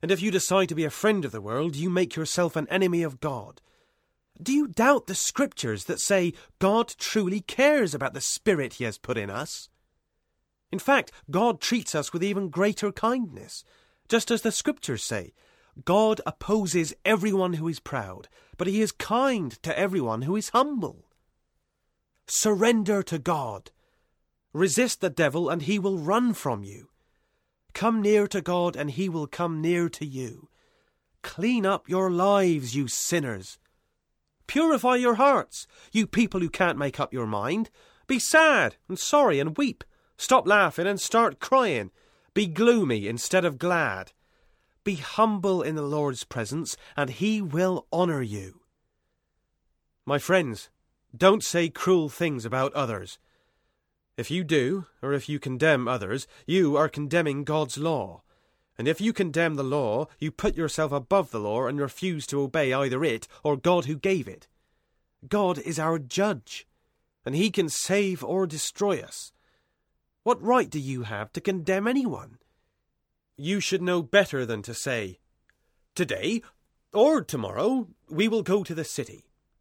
And if you decide to be a friend of the world, you make yourself an enemy of God? Do you doubt the Scriptures that say God truly cares about the Spirit He has put in us? In fact, God treats us with even greater kindness. Just as the Scriptures say God opposes everyone who is proud, but He is kind to everyone who is humble. Surrender to God. Resist the devil and he will run from you. Come near to God and he will come near to you. Clean up your lives, you sinners. Purify your hearts, you people who can't make up your mind. Be sad and sorry and weep. Stop laughing and start crying. Be gloomy instead of glad. Be humble in the Lord's presence and he will honour you. My friends, don't say cruel things about others. If you do, or if you condemn others, you are condemning God's law. And if you condemn the law, you put yourself above the law and refuse to obey either it or God who gave it. God is our judge, and he can save or destroy us. What right do you have to condemn anyone? You should know better than to say, Today or tomorrow we will go to the city.